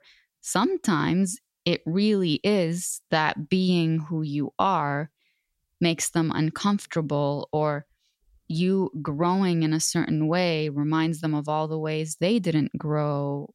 sometimes it really is that being who you are makes them uncomfortable, or you growing in a certain way reminds them of all the ways they didn't grow,